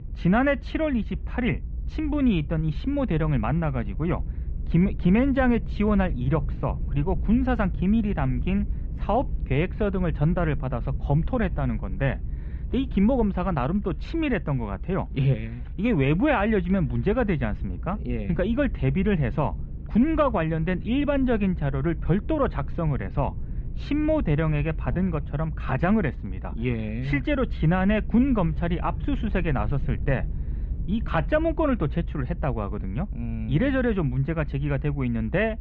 지난해 7월 28일 친분이 있던 이 신모 대령을 만나가지고요. 김현장에 김 지원할 이력서 그리고 군사상 기밀이 담긴 사업계획서 등을 전달을 받아서 검토를 했다는 건데 이 김모 검사가 나름 또 치밀했던 것 같아요. 이게 외부에 알려지면 문제가 되지 않습니까? 그러니까 이걸 대비를 해서 군과 관련된 일반적인 자료를 별도로 작성을 해서 신모 대령에게 받은 것처럼 가장을 했습니다. 실제로 지난해 군 검찰이 압수수색에 나섰을 때이 가짜 문건을 또 제출을 했다고 하거든요. 이래저래 좀 문제가 제기가 되고 있는데